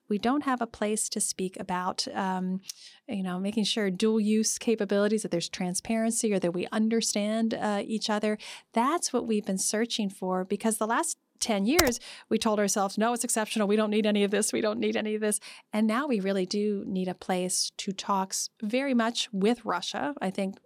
We don't have a place to speak about, um, you know, making sure dual-use capabilities that there's transparency or that we understand uh, each other. That's what we've been searching for because the last ten years we told ourselves, no, it's exceptional. We don't need any of this. We don't need any of this. And now we really do need a place to talks very much with Russia. I think